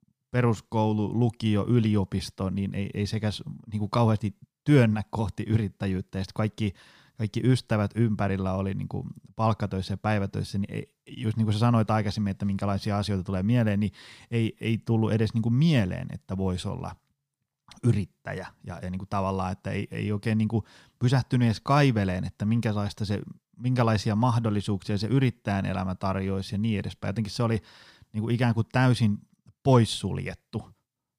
peruskoulu, lukio, yliopisto, niin ei sekäs niin kuin kauheasti työnnä kohti yrittäjyyttä, ja kaikki, kaikki ystävät ympärillä oli niin kuin palkkatöissä ja päivätöissä, niin ei, just niin kuin sä sanoit aikaisemmin, että minkälaisia asioita tulee mieleen, niin ei, ei tullut edes niin kuin mieleen, että voisi olla yrittäjä, ja, ja niin kuin tavallaan, että ei, ei oikein niin kuin pysähtynyt edes kaiveleen, että minkälaista se, minkälaisia mahdollisuuksia se yrittäjän elämä tarjoisi ja niin edespäin, jotenkin se oli niin kuin ikään kuin täysin poissuljettu.